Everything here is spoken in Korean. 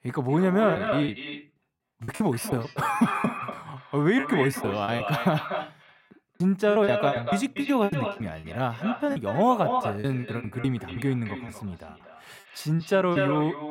뭐냐면 이왜 이렇게 멋있어요? 왜 이렇게 멋있어요? 멋있어요? 아니까. 그러니까. 진짜로 약간 뮤직비디오 같은 느낌이 아니라 한편의 영화 같은 그런 그림이 담겨 있는 것 같습니다. 진짜로 요,